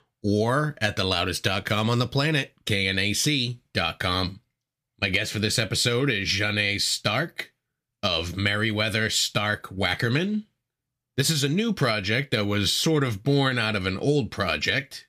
or at the loudest.com on the planet knac.com. My guest for this episode is Jeanne Stark of Meriwether Stark Wackerman. This is a new project that was sort of born out of an old project.